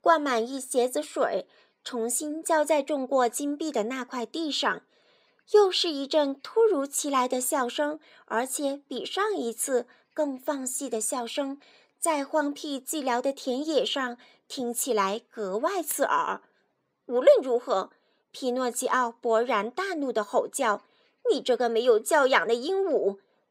灌满一鞋子水，重新浇在种过金币的那块地上。又是一阵突如其来的笑声，而且比上一次更放肆的笑声，在荒僻寂寥的田野上听起来格外刺耳。无论如何，皮诺基奥勃然大怒地吼叫：“你这个没有教养的鹦鹉